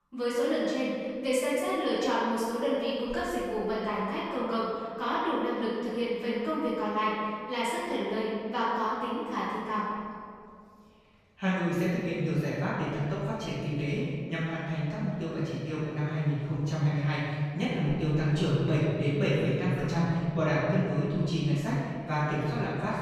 Với số lượng trên, việc xem xét lựa chọn một số đơn vị cung cấp dịch vụ vận tải hành khách công cộng có đủ năng lực thực hiện phần công việc còn lại là rất thuận lợi và có tính khả thi cao. Hà Nội sẽ thực hiện nhiều giải pháp để tăng tốc phát triển kinh tế nhằm hoàn thành các mục tiêu và chỉ tiêu của năm 2022, nhất là mục tiêu tăng trưởng 7 đến 7,5%, bảo đảm cân đối thu chi ngân sách và kiểm soát lạm phát